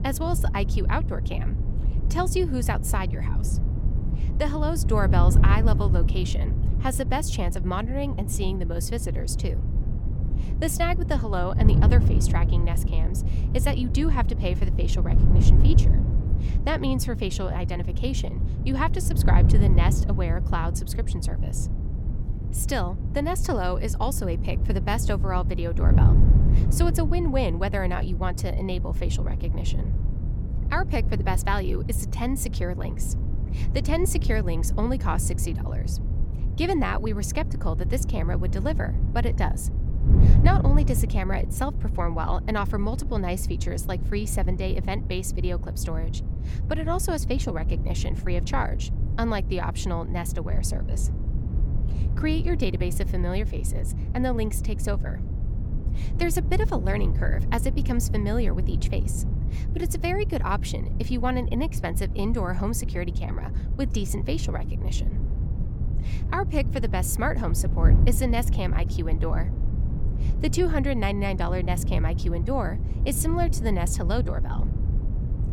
as well as the IQ Outdoor Cam, tells you who's outside your house. The Hello's Doorbell's eye level location has the best chance of monitoring and seeing the most visitors, too. The snag with the Hello and the other face tracking Nest cams is that you do have to pay for the facial recognition feature. That means for facial identification, you have to subscribe to the Nest Aware Cloud subscription service. Still, the Nest Hello is also a pick for the best overall video doorbell, so it's a win win whether or not you want to enable facial recognition. Our pick for the best value is the 10 secure links. The 10 secure links only cost $60. Given that, we were skeptical that this camera would deliver, but it does. Not only does the camera itself perform well and offer multiple nice features like free 7 day event based video clip storage, but it also has facial recognition free of charge, unlike the optional Nest Aware service. Create your database of familiar faces, and the links takes over. There's a bit of a learning curve as it becomes familiar with each face. But it's a very good option if you want an inexpensive indoor home security camera with decent facial recognition. Our pick for the best smart home support is the Nest Cam IQ Indoor. The $299 Nest Cam IQ Indoor is similar to the Nest Hello Doorbell.